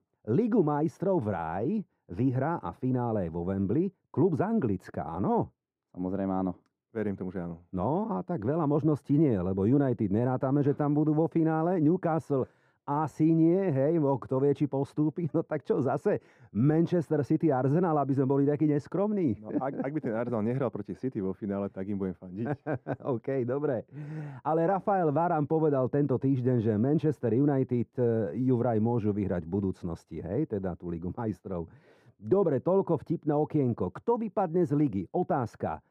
Ligu majstrov v raj vyhrá a finále vo Wembley klub z Anglicka, áno? Samozrejme áno. Verím tomu, že áno. No a tak veľa možností nie, lebo United nerátame, že tam budú vo finále. Newcastle asi nie, hej, bo kto vie, či postúpi. No tak čo zase? Manchester City Arsenal, aby sme boli takí neskromní. No, ak, ak by ten Arsenal nehral proti City vo finále, tak im budem fandiť. OK, dobre. Ale Rafael Varam povedal tento týždeň, že Manchester United ju vraj môžu vyhrať v budúcnosti, hej, teda tú Ligu majstrov. Dobre, toľko vtip na okienko. Kto vypadne z ligy? Otázka.